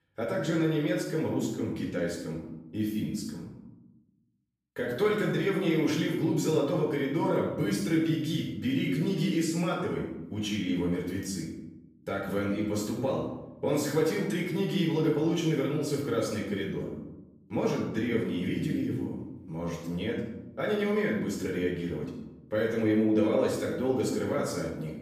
а также на немецком, русском, китайском и финском. Как только древние ушли вглубь золотого коридора, быстро беги, бери книги и сматывай, учили его мертвецы. Так Вен и поступал. Он схватил три книги и благополучно вернулся в красный коридор. Может, древние видели его, может, нет. Они не умеют быстро реагировать. Поэтому ему удавалось так долго скрываться от них.